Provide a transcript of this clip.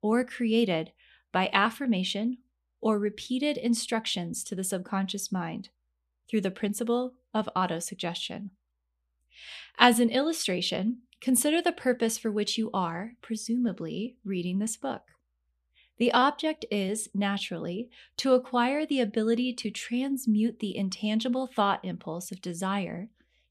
or created by affirmation or repeated instructions to the subconscious mind through the principle of autosuggestion as an illustration consider the purpose for which you are presumably reading this book the object is naturally to acquire the ability to transmute the intangible thought impulse of desire